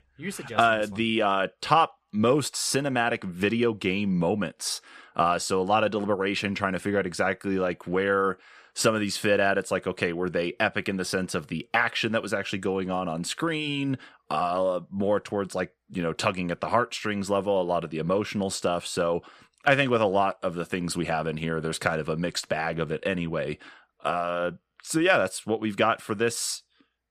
suggested Uh this one. The uh, top most cinematic video game moments uh, so a lot of deliberation trying to figure out exactly like where some of these fit at it's like okay were they epic in the sense of the action that was actually going on on screen uh, more towards like you know tugging at the heartstrings level a lot of the emotional stuff so i think with a lot of the things we have in here there's kind of a mixed bag of it anyway uh, so yeah that's what we've got for this